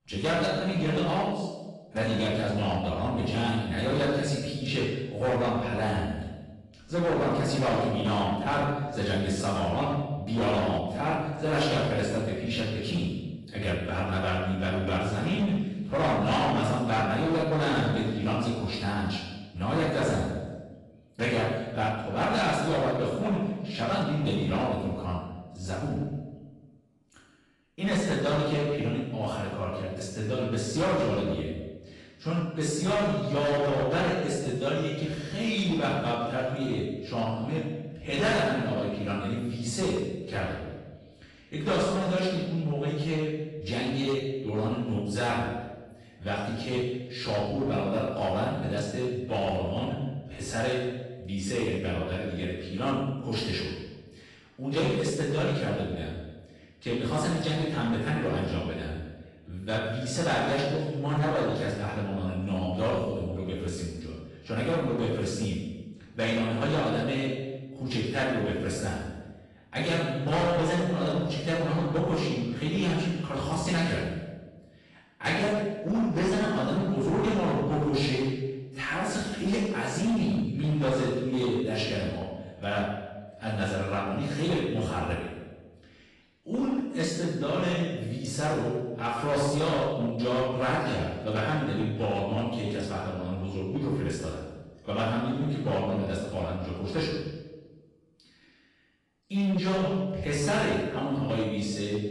چه گردد همی گرد آز و دیگر که از نامداران به جنگ نیاید کسی پیش غران پلنگ ز گردان کسی را که بینامتر ز جنگ سواران بیارامتر ز لشکر فرستد به پیشت بکین اگر برنوردی بر او بر زمین تو را نام از آن بر نیاید بلند به دیران ز کشتنش ناید گزند وگر بر تو بر دست یابد به خون شوند این دلیران ترکان زبون این استدلالی که پیرانین آخر کار کرد استدلال بسیار جالبیه چون بسیار یادآور استدلالیه که خیلی وقت قبلتر توی شاهنامه پدر همین آقای پیران یعنی ویسه کرده بود یک داستانی داشتیم اون موقعی که جنگ دوران نوگذر بود وقتی که شاپور برادر قارن به دست بارمان پسر ویسه یعنی برادر دیگر پیران کشته شد اونجا یک استدلالی کرده بودن که میخواستن یک جنگ تنبتنی رو انجام بدن و ویسه برگشت گفت ما نباید یکی از پهلوانان نامدار خودمون رو بفرستیم اونجا چون اگر اون رو بفرستیم و ایرانی ها یه آدم کوچکتری رو بفرستن اگر ما بزنیم اون آدم کوچکتر اونها رو بکشیم خیلی همچین کار خاصی نکردیم اگر اون بزنه آدم بزرگ ما رو بکشه ترس خیلی عظیمی میندازه توی لشکر ما و از نظر روانی خیلی مخربه اون استدلال ویسه رو افراسیاب اونجا رد کرد و به همین دلیل بارمان که یکی از پهلوانان بزرگ بود رو فرستادن و بعد هم میدونیم که بارمان به دست قارن اونجا کشته شد اینجا پسر همون آقای ویسه